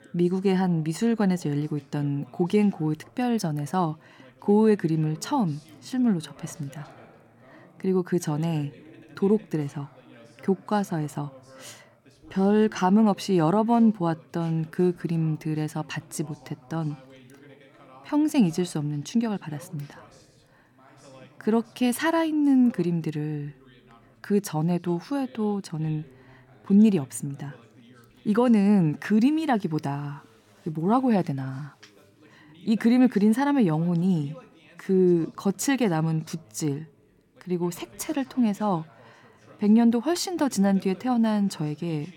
미국의 한 미술관에서 열리고 있던 고갱 고흐 특별전에서 고흐의 그림을 처음 실물로 접했습니다. 그리고 그 전에 도록들에서 교과서에서 별 감흥 없이 여러 번 보았던 그 그림들에서 받지 못했던 평생 잊을 수 없는 충격을 받았습니다. 그렇게 살아있는 그림들을 그 전에도 후에도 저는 본 일이 없습니다. 이거는 그림이라기보다 뭐라고 해야 되나. 이 그림을 그린 사람의 영혼이 그 거칠게 남은 붓질, 그리고 색채를 통해서 100년도 훨씬 더 지난 뒤에 태어난 저에게